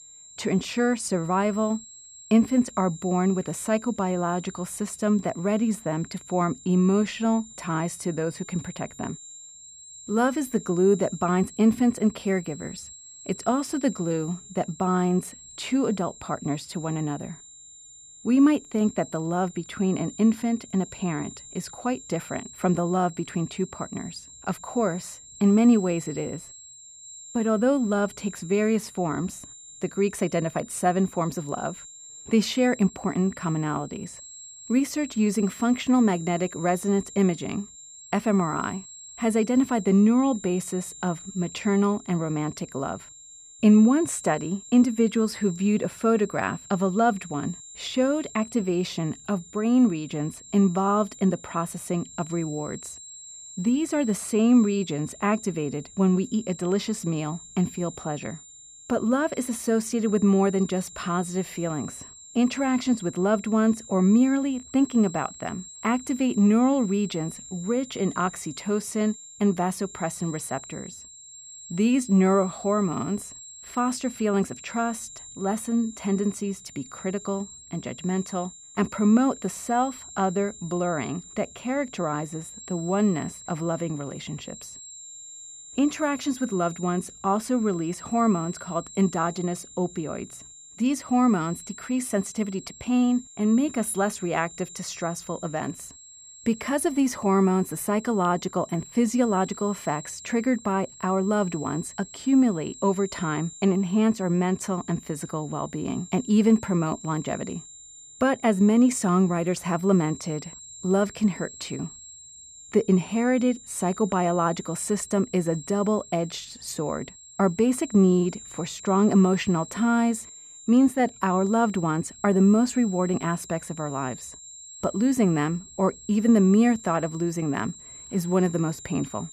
To ensure survival, infants are born with a psychobiological system that readies them to form emotional ties to those who can protect them. Love is the glue that binds infants and caregivers. It's also the glue that binds two adult partners to one another. We might think that the love between an infant and a parent is quite different from the love between two partners. Of course, in many ways it is. But although love takes various forms, the Greeks identified seven forms of love, they share important commonalities. Research using functional magnetic resonance imaging, fMRI, has identified the neural basis of maternal and romantic love. In one study, individuals who viewed a photograph of a loved one showed activation of brain regions involved in the processing of rewards. These are the same regions activated when we eat a delicious meal and feel pleasure. But love is associated with more than just positive feelings. Interactions with loved ones or merely thinking about them activate neural regions rich in oxytocin and vasopressin receptors. These neurohormones foster feelings of trust, lessen tendencies to be critical and judgmental, and promote the self-other blurring that characterizes the oneness of loving relationships. Interactions with loved ones also release hormones called endogenous opioids. These hormones decrease sensitivity to pain and make us less reactive to stressful events. Because of these hormones, the psychological and physiological effects triggered by our loved ones accumulate over time and enhance our mental and physical well being, and even promote longevity. But as many songwriters have lamented, love can hurt too. The inherited psychobiological system is a double edged sword. Our basic need for strong emotional ties means that our loved ones are the most rewarding aspects of our lives. But losing them, or even the mere thought of losing them, is one of the most painful.